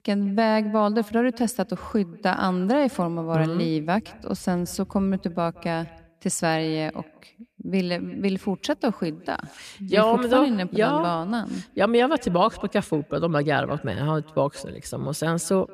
väg valde du? För då har du testat att skydda andra i form av att vara mm. livvakt och sen så kommer du tillbaka till Sverige och ville vill fortsätta att skydda? Ja, du är fortfarande men då, inne på ja. den banan? Ja, men jag var tillbaka på Café De har garvat liksom. Och Sen så